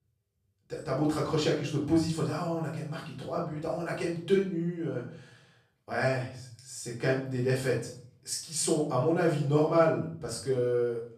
t'a, t'as beau te raccrocher à quelque chose de positif, on, dit, oh, on a quand même marqué 3 buts, oh, on a quand même tenu. Euh, ouais, c'est quand même des défaites. Ce qui sont, à mon avis, normal, Parce que